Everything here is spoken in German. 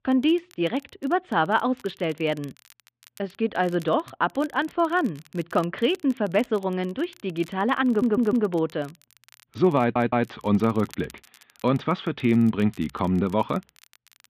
kann dies direkt über Zava ausgestellt werden. Es geht also doch ab und an voran mit konkreten Verbesserungen durch digitale Angebote. Soweit unser Rückblick. Und was für Themen bringt die kommende Woche?